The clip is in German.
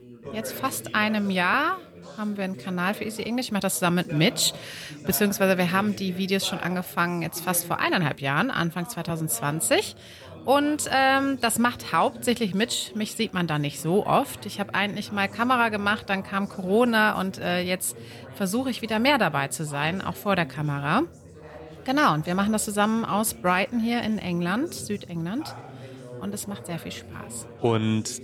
jetzt fast einem Jahr. Haben wir einen Kanal für Easy English. Ich mach das zusammen mit Mitch. Beziehungsweise wir haben die Videos schon angefangen, jetzt fast vor eineinhalb Jahren, Anfang 2020. Und ähm, das macht hauptsächlich Mitch. Mich sieht man da nicht so oft. Ich habe eigentlich mal Kamera gemacht, dann kam Corona und äh, jetzt versuche ich wieder mehr dabei zu sein, auch vor der Kamera. Genau, und wir machen das zusammen aus Brighton hier in England, Südengland und es macht sehr viel spaß. und